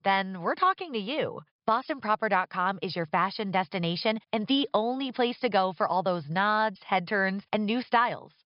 Then we're talking to you. BostonProper.com is your fashion destination and the only place to go for all those nods, head turns, and new styles.